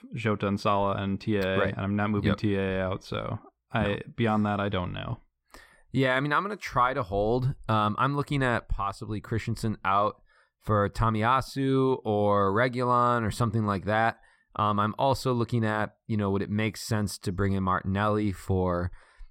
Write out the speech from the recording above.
Jota and Sala and TA, right. and I'm not moving yep. TA out. So I no. beyond that, I don't know. Yeah, I mean, I'm going to try to hold. Um, I'm looking at possibly Christensen out for Tamiasu or Regulon or something like that. Um, I'm also looking at, you know, would it make sense to bring in Martinelli for,